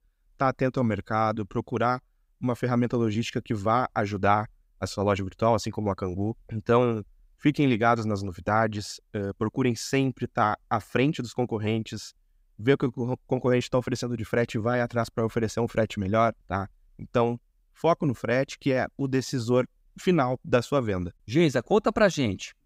estar atento ao mercado, procurar uma ferramenta logística que vá ajudar a sua loja virtual, assim como a Kangoo. Então, fiquem ligados nas novidades, procurem sempre estar à frente dos concorrentes, ver o que o concorrente está oferecendo de frete, e vai atrás para oferecer um frete melhor. tá? Então, foco no frete, que é o decisor final da sua venda. Genza, conta para gente,